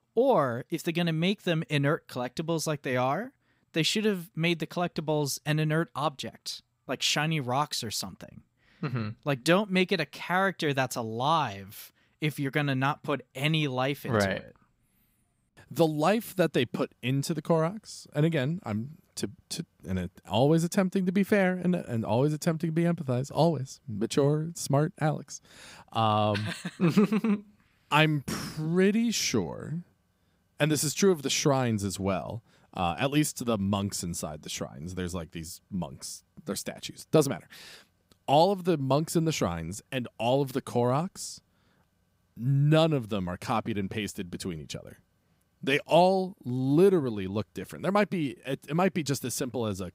Or if they're going to make them inert collectibles like they are, they should have made the collectibles an inert object, like shiny rocks or something. Mm-hmm. Like, don't make it a character that's alive if you're gonna not put any life into right. it. The life that they put into the Koroks, and again, I'm to to and it, always attempting to be fair and and always attempting to be empathized. Always mature, smart, Alex. Um, I'm pretty sure, and this is true of the shrines as well. Uh, at least to the monks inside the shrines. There's like these monks. They're statues. Doesn't matter. All of the monks in the shrines and all of the Koroks, none of them are copied and pasted between each other. They all literally look different. There might be it it might be just as simple as a